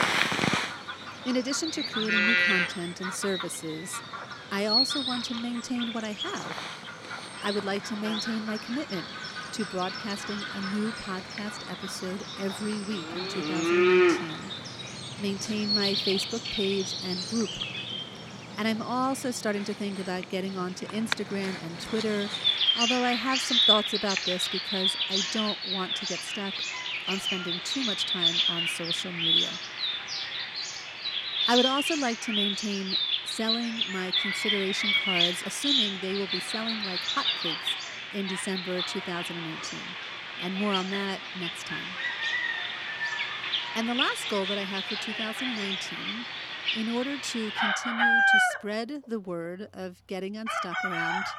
In addition to creating new content and services, I also want to maintain what I have. I would like to maintain my commitment to broadcasting a new podcast episode every week in 2019. Maintain my Facebook page and group. And I'm also starting to think about getting on to Instagram and Twitter, although I have some thoughts about this because I don't want to get stuck on spending too much time on social media. I would also like to maintain selling my consideration cards, assuming they will be selling like hotcakes in December 2018. And more on that next time. And the last goal that I have for 2019, in order to continue to spread the word of getting unstuck around